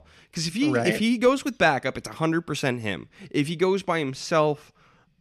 if he right. if he goes with backup, it's a hundred percent him. If he goes by himself,